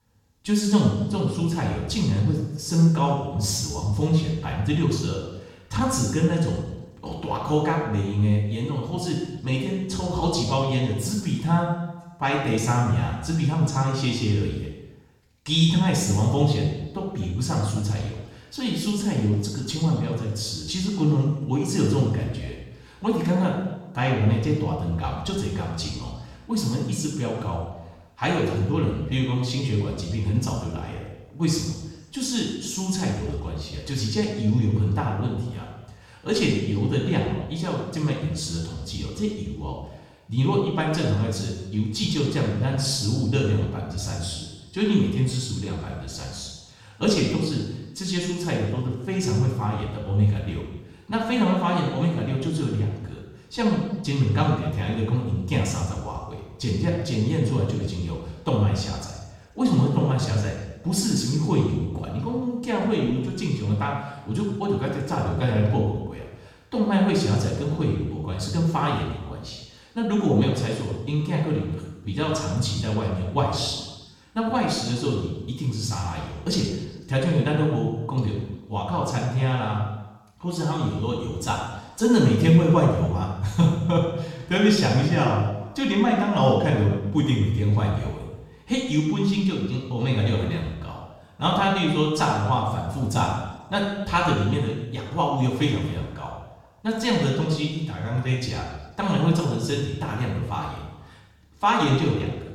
，就是这种这种蔬菜油，竟然会升高我们死亡风险百分之六十二。它只跟那种大口咖、没应该严重或是每天抽好几包烟的，只比他白得沙米啊，只比他们差一些些而已。其他的死亡风险都比不上蔬菜油，所以蔬菜油这个千万不要再吃。其实，国农我一直有这种感觉。我题刚刚应完的这大灯杆就这些钢哦，为什么一直飙高？还有很多人，比如讲心血管疾病很早就来了，为什么？就是蔬菜油的关系啊，就是现在油有很大的问题啊。而且油的量哦，依照静脉饮食的统计哦，这油哦，你若一般正常在吃，油计就占单食物热量百分之三十。所以你每天吃食物量百分之三十，而且都是这些蔬菜有都是非常会发炎的欧米伽六，那非常会发炎的欧米伽六就是有两个，像今日刚五点天，又在讲因 n g a 三在瓦会检验检验出来就已经有动脉狭窄，为什么会动脉狭窄？不是什么会油管，你讲钙会油就进行了。但我就我就刚才炸掉刚才报告过啊，动脉会狭窄跟会油没关系，是跟发炎有关系。那如果我没有猜错因 n g a 克林比较长期在外面外食。那外食的时候，你一定是沙拉油，而且台中有站都不供的瓦靠餐厅啦，或是他们有时候油炸，真的每天会换油吗？特 别想一下哦、喔，就连麦当劳我看都不一定每天换油哎、欸，嘿油本身就已经欧米伽六含量很高，然后它例如说炸的话，反复炸，那它的里面的氧化物又非常非常高，那这样的东西你打刚刚在讲当然会造成身体大量的发炎，发炎就有两个